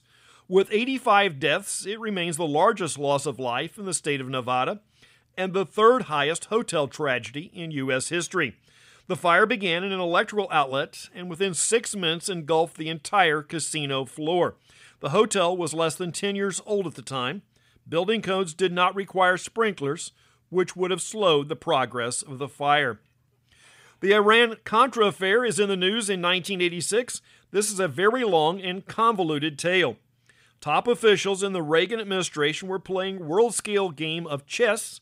with 85 deaths it remains the largest loss of life in the state of nevada and the third highest hotel tragedy in u.s history the fire began in an electrical outlet and within six minutes engulfed the entire casino floor the hotel was less than ten years old at the time building codes did not require sprinklers which would have slowed the progress of the fire the Iran-Contra affair is in the news in 1986. This is a very long and convoluted tale. Top officials in the Reagan administration were playing world-scale game of chess